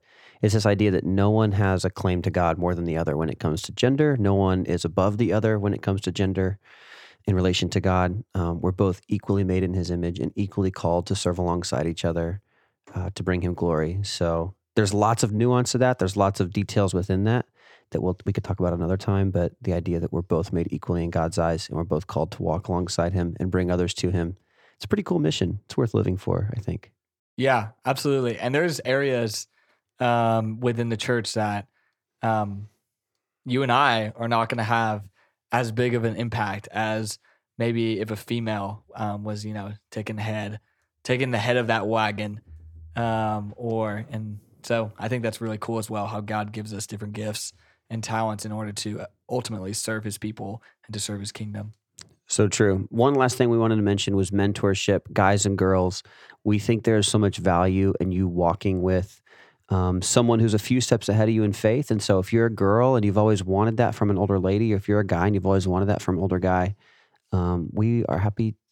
it's this idea that no one has a claim to god more than the other when it comes to gender no one is above the other when it comes to gender in relation to god um, we're both equally made in his image and equally called to serve alongside each other uh, to bring him glory so there's lots of nuance to that there's lots of details within that that we'll, we could talk about another time but the idea that we're both made equally in god's eyes and we're both called to walk alongside him and bring others to him it's a pretty cool mission it's worth living for i think yeah absolutely and there's areas um, within the church that um, you and i are not going to have as big of an impact as maybe if a female um, was you know taking the head, taking the head of that wagon um, or and so i think that's really cool as well how god gives us different gifts and talents in order to ultimately serve his people and to serve his kingdom. So true. One last thing we wanted to mention was mentorship, guys and girls. We think there's so much value in you walking with um, someone who's a few steps ahead of you in faith. And so if you're a girl and you've always wanted that from an older lady, or if you're a guy and you've always wanted that from an older guy, um, we are happy